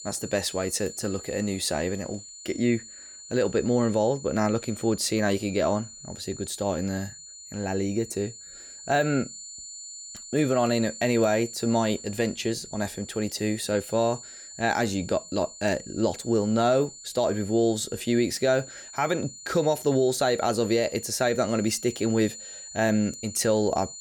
that's the best way to, to look at a new save and it will get you a little bit more involved but now looking forward to seeing how you can get on obviously a good start in the in La Liga too um Moving on in anyway to my adventures on FM22 so far, uh, as you got lot uh, lot will know. Started with Wolves a few weeks ago. Haven't come off the wall save as of yet. It's a save that I'm going to be sticking with um, until I